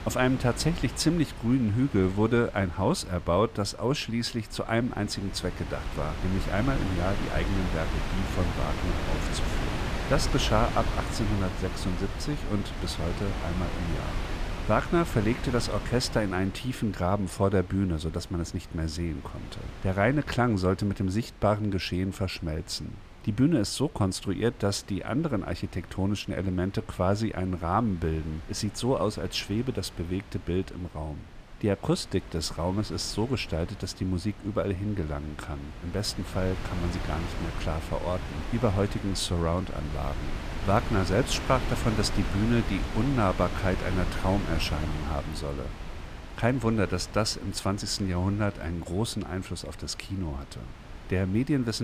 Auf einem tatsächlich ziemlich grünen Hügel wurde ein Haus erbaut, das ausschließlich zu einem einzigen Zweck gedacht war, nämlich einmal im Jahr die eigenen Werke, die von Wagner aufzuführen. Das geschah ab 1876 und bis heute einmal im Jahr. Wagner verlegte das Orchester in einen tiefen Graben vor der Bühne, sodass man es nicht mehr sehen konnte. Der reine Klang sollte mit dem sichtbaren Geschehen verschmelzen. Die Bühne ist so konstruiert, dass die anderen architektonischen Elemente quasi einen Rahmen bilden. Es sieht so aus, als schwebe das bewegte Bild im Raum. Die Akustik des Raumes ist so gestaltet, dass die Musik überall hingelangen kann. Im besten Fall kann man sie gar nicht mehr klar verorten, wie bei heutigen Surround-Anlagen. Wagner selbst sprach davon, dass die Bühne die Unnahbarkeit einer Traumerscheinung haben solle. Kein Wunder, dass das im 20. Jahrhundert einen großen Einfluss auf das Kino hatte. Der